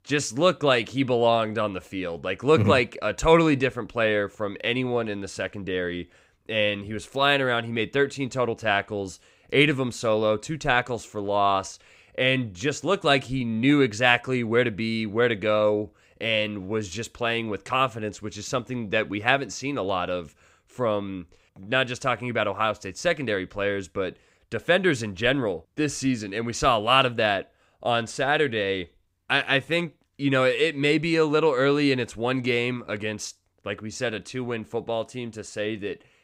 just looked like he belonged on the field like looked mm-hmm. like a totally different player from anyone in the secondary and he was flying around he made 13 total tackles Eight of them solo, two tackles for loss, and just looked like he knew exactly where to be, where to go, and was just playing with confidence, which is something that we haven't seen a lot of from not just talking about Ohio State secondary players, but defenders in general this season. And we saw a lot of that on Saturday. I, I think, you know, it may be a little early in its one game against, like we said, a two win football team to say that